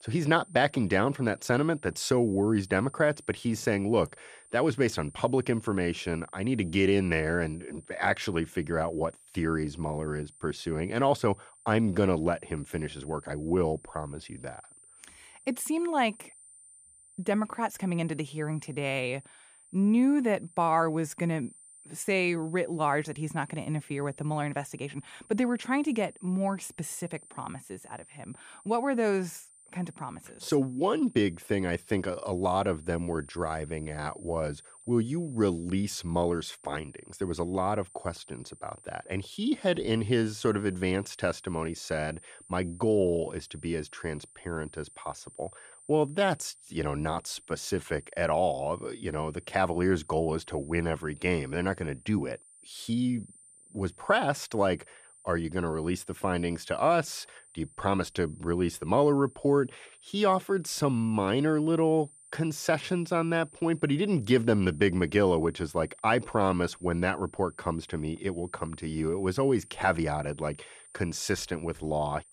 So he's not backing down from that sentiment that so worries Democrats, but he's saying, look, that was based on public information. I need to get in there and, and actually figure out what theories Mueller is pursuing. And also, I'm gonna let him finish his work. I will promise you that. It seemed like Democrats coming into the hearing today knew that Barr was going to say writ large that he's not going to interfere with the Mueller investigation, but they were trying to get more specific promises out of him. What were those? kind of promises. So one big thing I think a lot of them were driving at was, will you release Mueller's findings? There was a lot of questions about that. And he had in his sort of advanced testimony said, My goal is to be as transparent as possible. Well, that's, you know, not specific at all. But, you know, the Cavaliers' goal is to win every game. They're not gonna do it. He was pressed, like are you going to release the findings to us? Do you promise to release the Mueller report? He offered some minor little concessions on that point, but he didn't give them the big McGilla, which is like, I promise, when that report comes to me, it will come to you. It was always caveated, like consistent with law.